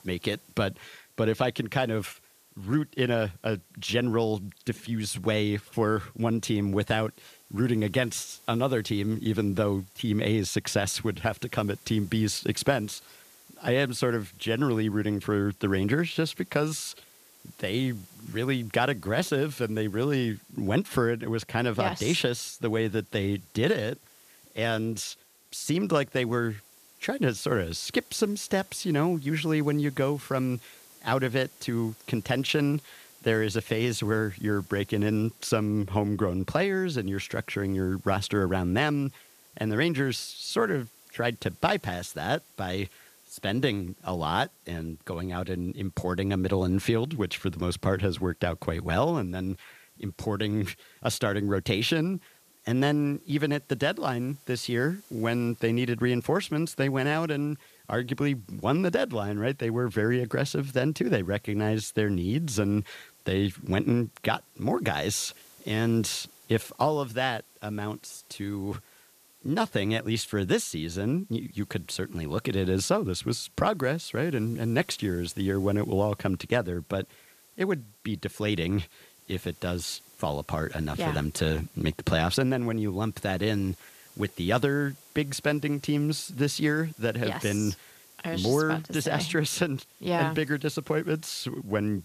make it. But but if I can kind of root in a, a general diffuse way for one team without rooting against another team, even though Team A's success would have to come at Team B's expense. I am sort of generally rooting for the Rangers just because they really got aggressive and they really went for it. It was kind of yes. audacious the way that they did it and seemed like they were trying to sort of skip some steps. You know, usually when you go from out of it to contention, there is a phase where you're breaking in some homegrown players and you're structuring your roster around them. And the Rangers sort of tried to bypass that by. Spending a lot and going out and importing a middle infield, which for the most part has worked out quite well, and then importing a starting rotation. And then, even at the deadline this year, when they needed reinforcements, they went out and arguably won the deadline, right? They were very aggressive then, too. They recognized their needs and they went and got more guys. And if all of that amounts to Nothing, at least for this season. You, you could certainly look at it as so oh, this was progress, right? And, and next year is the year when it will all come together, but it would be deflating if it does fall apart enough yeah. for them to make the playoffs. And then when you lump that in with the other big spending teams this year that have yes. been more disastrous and, yeah. and bigger disappointments, when